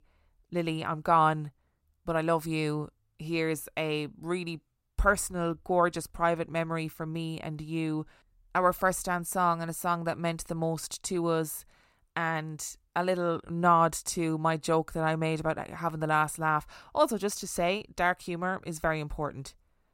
lily i'm gone but i love you here's a really personal gorgeous private memory for me and you our first dance song and a song that meant the most to us and a little nod to my joke that i made about having the last laugh also just to say dark humour is very important